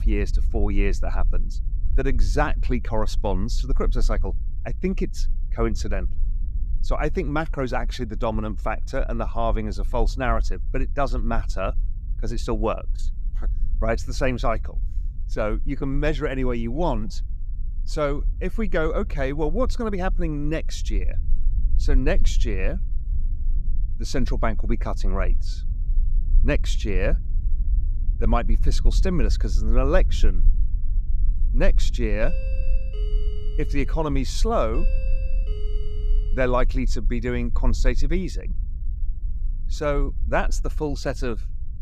years to four years that happens. That exactly corresponds to the crypto cycle. I think it's coincidental. So I think macro is actually the dominant factor and the halving is a false narrative, but it doesn't matter because it still works, right? It's the same cycle. So you can measure it any way you want. So if we go, okay, well, what's going to be happening next year? So next year, the central bank will be cutting rates. Next year, there might be fiscal stimulus because there's an election. Next year, if the economy's slow, they're likely to be doing quantitative easing. So that's the full set of